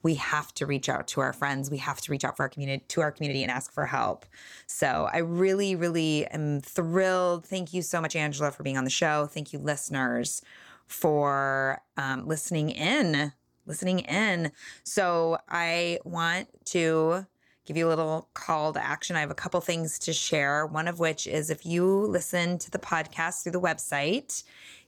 We have to reach out to our friends. We have to reach out for our community to our community and ask for help. So I really, really am thrilled. Thank you so much, Angela, for being on the show. Thank you, listeners, for um, listening in. Listening in. So I want to. Give you a little call to action. I have a couple things to share. One of which is if you listen to the podcast through the website,